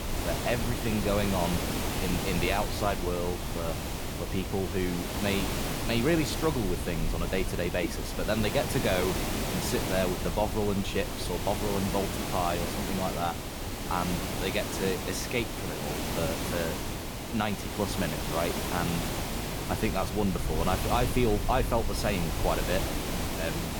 for everything going on in in the outside world for for people who may may really struggle with things on a day to day basis, but then they get to go and sit there with the bovril and chips or bovril and balti pie or something like that, and they get to escape from it all for for ninety plus minutes, right mm-hmm. and I think that's wonderful, and I, f- I feel I felt the same quite a bit um,